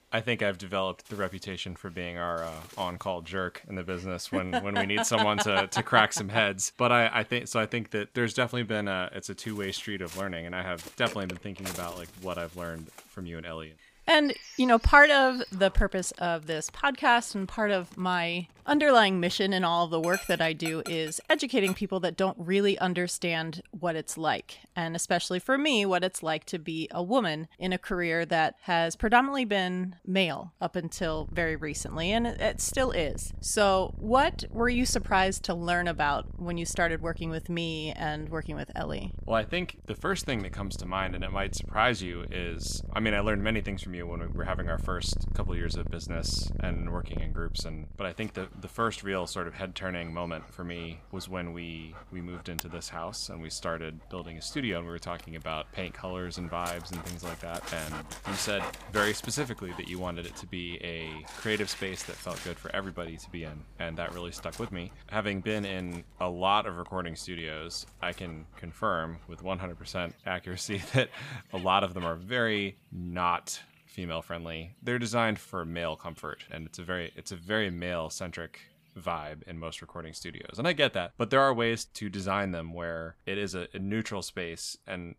I think I've developed the reputation for being our uh, on-call jerk in the business when, when we need someone to, to crack some heads. But I, I think so. I think that there's definitely been a it's a two-way street of learning, and I have definitely been thinking about like what I've learned. From you and Ellie. And you know, part of the purpose of this podcast and part of my underlying mission in all of the work that I do is educating people that don't really understand what it's like. And especially for me, what it's like to be a woman in a career that has predominantly been male up until very recently, and it still is. So what were you surprised to learn about when you started working with me and working with Ellie? Well, I think the first thing that comes to mind, and it might surprise you, is I'm I mean I learned many things from you when we were having our first couple of years of business and working in groups and but I think the, the first real sort of head turning moment for me was when we we moved into this house and we started building a studio and we were talking about paint colors and vibes and things like that and you said very specifically that you wanted it to be a creative space that felt good for everybody to be in and that really stuck with me having been in a lot of recording studios I can confirm with 100% accuracy that a lot of them are very not female friendly they're designed for male comfort and it's a very it's a very male centric vibe in most recording studios and i get that but there are ways to design them where it is a, a neutral space and